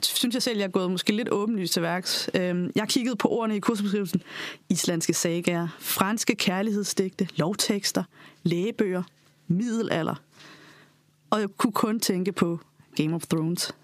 synes jeg selv, at jeg er gået måske lidt åbenlyst til værks. Øh, jeg kiggede på ordene i kursbeskrivelsen. Islandske sager, franske kærlighedsdægte, lovtekster, lægebøger, middelalder. Og jeg kunne kun tænke på Game of Thrones,